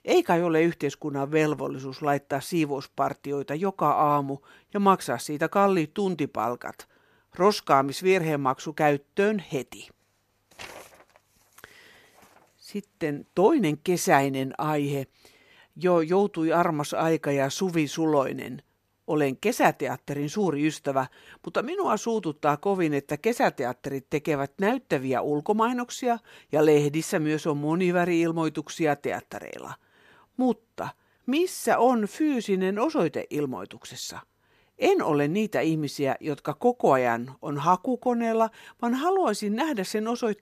Eikä ole yhteiskunnan velvollisuus laittaa siivouspartioita joka aamu ja maksaa siitä kalliit tuntipalkat. Roskaamisvirhemaksu käyttöön heti. Sitten toinen kesäinen aihe. joo joutui armas aika ja suvi suloinen. Olen kesäteatterin suuri ystävä, mutta minua suututtaa kovin, että kesäteatterit tekevät näyttäviä ulkomainoksia ja lehdissä myös on moniväriilmoituksia teattereilla. Mutta missä on fyysinen osoite ilmoituksessa? En ole niitä ihmisiä, jotka koko ajan on hakukoneella, vaan haluaisin nähdä sen